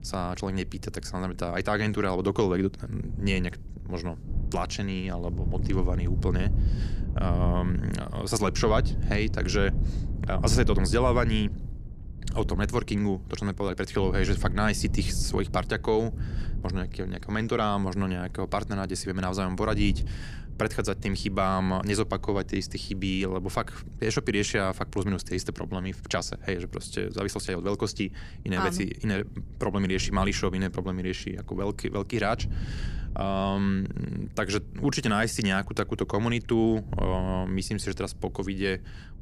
sa človek nepýta, tak samozrejme tá, aj tá agentúra, alebo dokoľvek, nie je nejak možno tlačený alebo motivovaný úplne um, sa zlepšovať. Hej. Takže, a zase je to o tom vzdelávaní, o tom networkingu, to, čo sme povedali pred chvíľou, hej, že fakt nájsť si tých svojich parťakov, možno nejakého, nejakého, mentora, možno nejakého partnera, kde si vieme navzájom poradiť, predchádzať tým chybám, nezopakovať tie isté chyby, lebo fakt tie shopy riešia fakt plus minus tie isté problémy v čase. Hej, že proste v závislosti aj od veľkosti, iné, Am. veci, iné problémy rieši malý iné problémy rieši ako veľký, veľký hráč. Um, takže určite nájsť si nejakú takúto komunitu. Um, myslím si, že teraz po covide